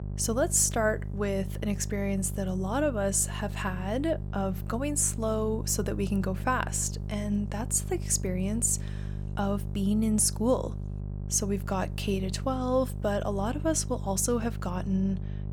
So let's start with an experience that a lot of us have had of going slow so that we can go fast, and that's the experience of being in school. So we've got K to 12, but a lot of us will also have gotten,